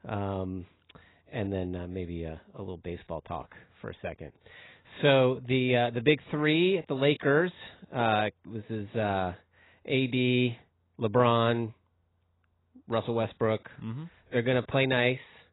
um, and then uh, maybe a, a little baseball talk for a second. So the, uh, the big three at the Lakers uh, this is uh, AD LeBron. Russell Westbrook, mm-hmm. they're going to play nice and